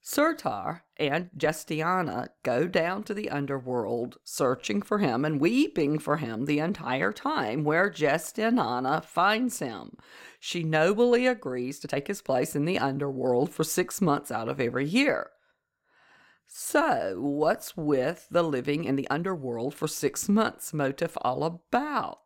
Sertar and Gestiana go down to the underworld, searching for him and weeping for him the entire time. Where Justiana finds him, she nobly agrees to take his place in the underworld for six months out of every year. So, what's with the living in the underworld for six months motif all about?